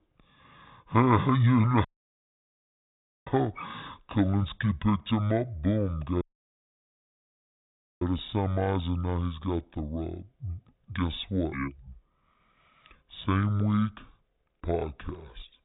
you know kalinsky picked him up boom got his semis and now he's got the rub guess what yeah. same week podcast